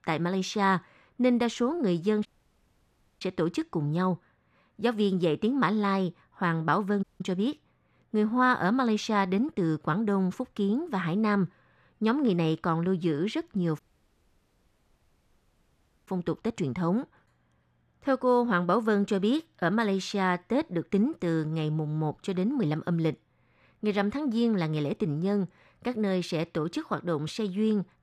tại Malaysia nên đa số người dân sẽ tổ chức cùng nhau. Giáo viên dạy tiếng Mã Lai Hoàng Bảo Vân cho biết, người Hoa ở Malaysia đến từ Quảng Đông, Phúc Kiến và Hải Nam. Nhóm người này còn lưu giữ rất nhiều phong tục Tết truyền thống. Theo cô Hoàng Bảo Vân cho biết, ở Malaysia Tết được tính từ ngày mùng 1 cho đến 15 âm lịch. Ngày rằm tháng Giêng là ngày lễ tình nhân, các nơi sẽ tổ chức hoạt động xe duyên,